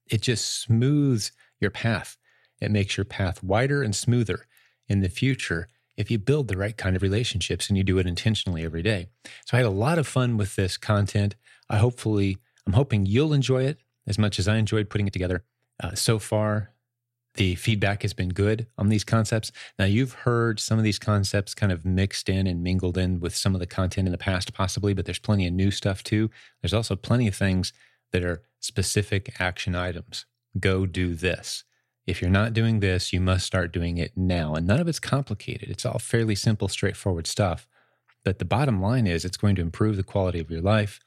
It just smooths your path, it makes your path wider and smoother in the future if you build the right kind of relationships and you do it intentionally every day so i had a lot of fun with this content i hopefully i'm hoping you'll enjoy it as much as i enjoyed putting it together uh, so far the feedback has been good on these concepts now you've heard some of these concepts kind of mixed in and mingled in with some of the content in the past possibly but there's plenty of new stuff too there's also plenty of things that are specific action items go do this if you're not doing this, you must start doing it now. And none of it's complicated. It's all fairly simple, straightforward stuff. But the bottom line is it's going to improve the quality of your life.